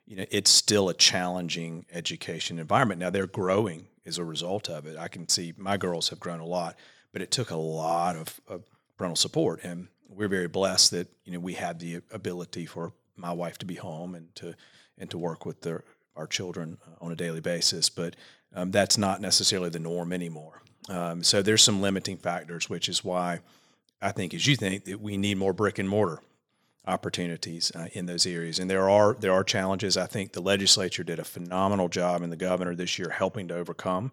You know, it's still a challenging education environment. Now they're growing as a result of it. I can see my girls have grown a lot, but it took a lot of, of parental support, and we're very blessed that you know we have the ability for my wife to be home and to and to work with their our children on a daily basis, but. Um, that's not necessarily the norm anymore. Um, so there's some limiting factors, which is why I think, as you think, that we need more brick and mortar opportunities uh, in those areas. And there are there are challenges. I think the legislature did a phenomenal job, and the governor this year helping to overcome